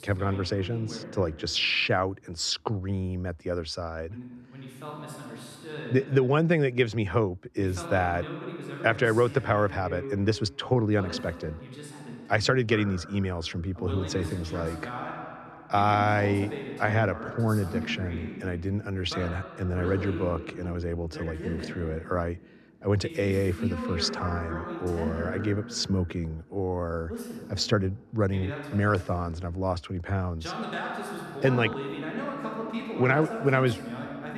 have conversations to like just shout and scream at the other side the, the one thing that gives me hope is that after i wrote the power of habit and this was totally unexpected i started getting these emails from people who would say things like i, I had a porn addiction and i didn't understand and then i read your book and i was able to like move through it or I, I went to aa for the first time or i gave up smoking or i've started running marathons and i've lost 20 pounds and like when i when i was